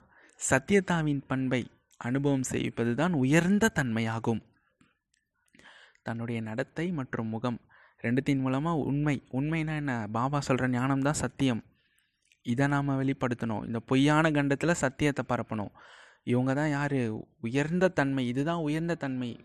சத்தியத்தாவின் பண்பை அனுபவம் செய்வது தான் உயர்ந்த தன்மையாகும் தன்னுடைய நடத்தை மற்றும் முகம் ரெண்டுத்தின் மூலமாக உண்மை உண்மைனா என்ன பாபா சொல்கிற ஞானம் தான் சத்தியம் இதை நாம் வெளிப்படுத்தணும் இந்த பொய்யான கண்டத்தில் சத்தியத்தை பரப்பணும் இவங்க தான் யார் உயர்ந்த தன்மை இது தான் உயர்ந்த தன்மை